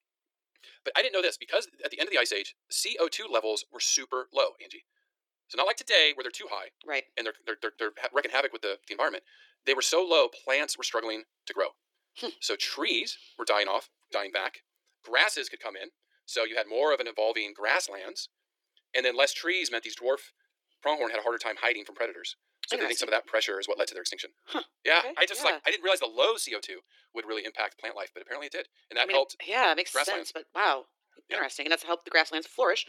But I didn't know this because at the end of the Ice Age, CO2 levels were super low, Angie. So, not like today where they're too high. Right. And they're, they're, they're, they're ha- wrecking havoc with the, the environment. They were so low, plants were struggling to grow. Hmm. So trees were dying off, dying back. Grasses could come in, so you had more of an evolving grasslands, and then less trees meant these dwarf pronghorn had a harder time hiding from predators. So they think some of that pressure is what led to their extinction. Huh? Yeah, okay. I just yeah. Was like, I didn't realize the low CO two would really impact plant life, but apparently it did. And that I mean, helped it, Yeah, it makes grasslands. sense, but wow. Interesting. Yeah. And that's helped the grasslands flourish,